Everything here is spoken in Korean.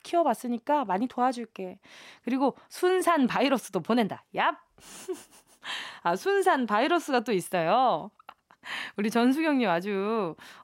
키워봤으니까 많이 도와줄게. 그리고, 순산바이러스도 보낸다. 얍! 아, 순산바이러스가 또 있어요. 우리 전수경 님 아주